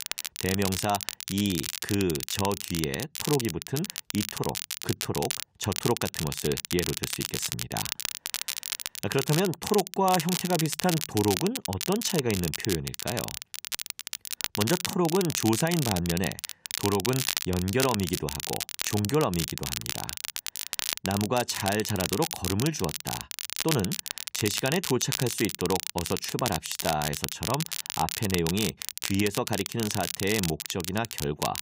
대명사 이, 그, 저 뒤에 토록이 붙은 이토록, 그토록, 저토록 같은 것을 예로 들수 있겠습니다. 그렇다면 토록과 형태가 비슷한 도록은 어떤 차이가 있는 표현일까요? 먼저 토록은 조사인 반면에 도록은 연결어미이기도 하고 종결어미이기도 합니다. 나무가 잘 자라도록 걸음을 주었다 또는 제 시간에 도착할 수 있도록 어서 출발합시다에서처럼 앞의 내용이 뒤에서 가리키는 사태의 목적이나 결과,